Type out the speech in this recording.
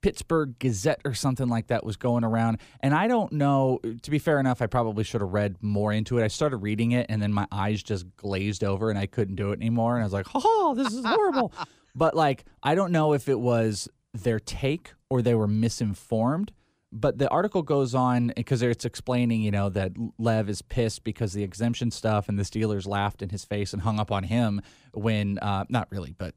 Pittsburgh Gazette, or something like that, was going around. And I don't know, to be fair enough, I probably should have read more into it. I started reading it, and then my eyes just glazed over, and I couldn't do it anymore. And I was like, oh, this is horrible. But like, I don't know if it was their take or they were misinformed. But the article goes on because it's explaining, you know, that Lev is pissed because the exemption stuff, and the Steelers laughed in his face and hung up on him when, uh, not really, but,